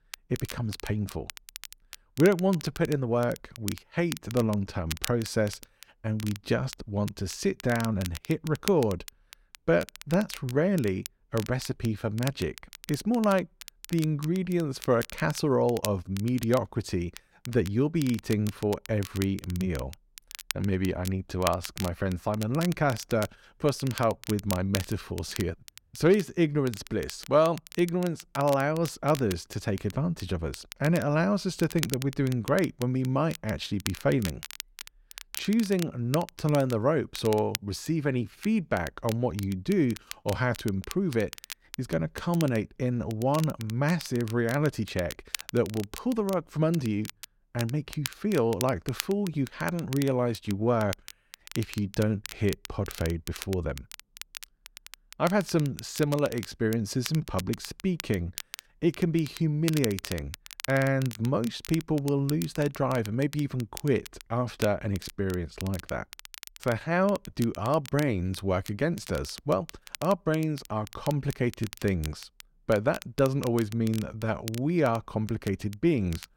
it becomes painful. We don't want to put in the work, we hate the long term process, and we just want to sit down and hit record. But that's rarely a recipe for magic. It's more like the ingredients for a casserole of mediocrity that you'll be eating for every meal. And maybe I need to ask my friend Simon Lancaster for some help with my metaphors here. So, is ignorance bliss? Well, ignorance allows others to take advantage of us and it allows us to think that we're doing great when we might actually be failing. Choosing not to learn the ropes or receive any feedback on what you do or how to improve it is going to culminate in one massive reality check that will pull the rug from under you and make you feel like the fool you hadn't realized you were if you don't hit pod fade before them. I've had some similar experiences in public speaking. It can be humiliating and most people will lose their drive and maybe even quit after an experience like that. So how do our brains work against us? Well, our brains are complicated things, but that doesn't always mean that we are complicated beings.